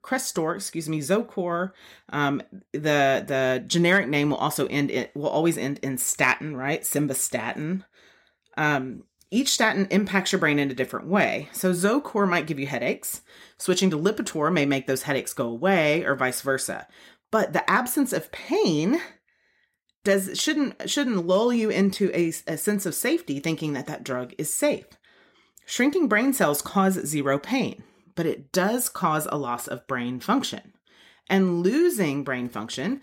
Crestor. Excuse me, Zocor. Um, the, the generic name will also end. It will always end in statin, right? Simba statin. Um, each statin impacts your brain in a different way. So, Zocor might give you headaches. Switching to Lipitor may make those headaches go away, or vice versa. But the absence of pain does, shouldn't, shouldn't lull you into a, a sense of safety thinking that that drug is safe. Shrinking brain cells cause zero pain, but it does cause a loss of brain function. And losing brain function